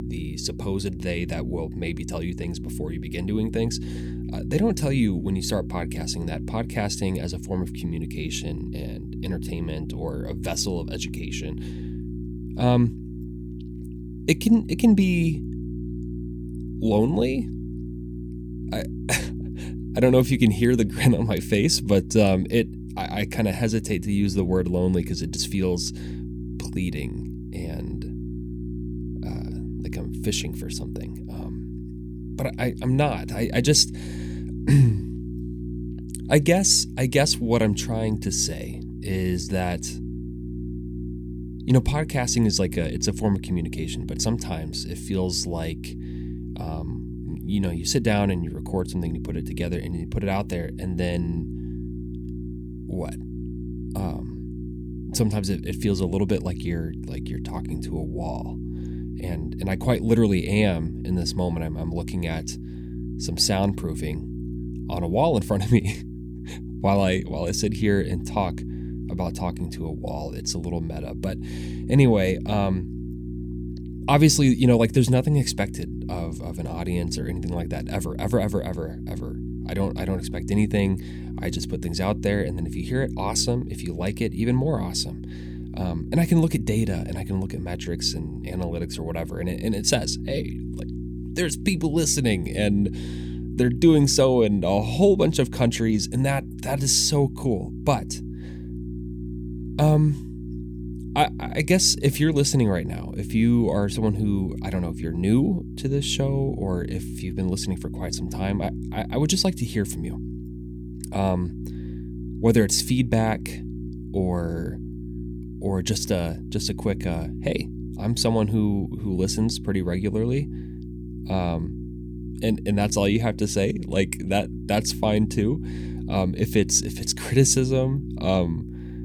the supposed they that will maybe tell you things before you begin doing things uh, they don't tell you when you start podcasting that podcasting as a form of communication and entertainment or a vessel of education um it can it can be lonely i i don't know if you can hear the grin on my face but um it I, I kind of hesitate to use the word lonely because it just feels pleading and uh, like I'm fishing for something. Um, but I, I'm not. I, I just, I guess, I guess what I'm trying to say is that you know, podcasting is like a it's a form of communication. But sometimes it feels like um, you know, you sit down and you record something, and you put it together, and you put it out there, and then what um sometimes it, it feels a little bit like you're like you're talking to a wall and and i quite literally am in this moment I'm, I'm looking at some soundproofing on a wall in front of me while i while i sit here and talk about talking to a wall it's a little meta but anyway um obviously you know like there's nothing expected of of an audience or anything like that ever ever ever ever ever i don't i don't expect anything I just put things out there. And then if you hear it, awesome. If you like it, even more awesome. Um, and I can look at data and I can look at metrics and analytics or whatever. And it, and it says, hey, like, there's people listening and they're doing so in a whole bunch of countries. And that that is so cool. But um, I, I guess if you're listening right now, if you are someone who, I don't know if you're new to this show or if you've been listening for quite some time, I I, I would just like to hear from you. Um, whether it's feedback or or just a just a quick, uh, hey, I'm someone who who listens pretty regularly. Um, and and that's all you have to say. like that that's fine too. Um, if it's if it's criticism, um,